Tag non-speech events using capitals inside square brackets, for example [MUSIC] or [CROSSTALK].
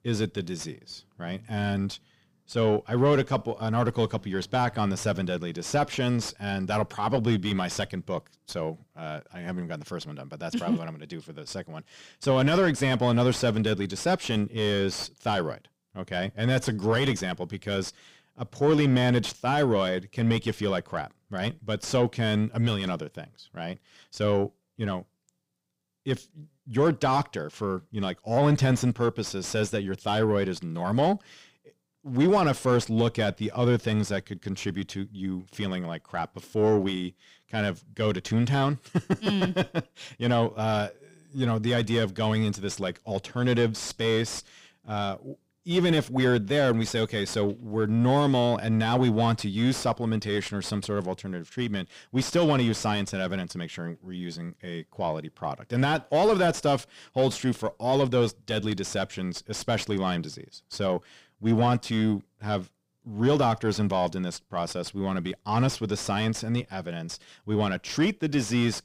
is it the disease, right? And so I wrote a couple an article a couple of years back on the seven deadly deceptions and that'll probably be my second book. So uh, I haven't even gotten the first one done, but that's probably [LAUGHS] what I'm going to do for the second one. So another example, another seven deadly deception is thyroid, okay? And that's a great example because a poorly managed thyroid can make you feel like crap, right? But so can a million other things, right? So, you know, if your doctor for you know like all intents and purposes says that your thyroid is normal, we want to first look at the other things that could contribute to you feeling like crap before we kind of go to Toontown. Mm-hmm. [LAUGHS] you know, uh, you know, the idea of going into this like alternative space, uh, even if we're there and we say okay so we're normal and now we want to use supplementation or some sort of alternative treatment we still want to use science and evidence to make sure we're using a quality product and that all of that stuff holds true for all of those deadly deceptions especially Lyme disease so we want to have real doctors involved in this process we want to be honest with the science and the evidence we want to treat the disease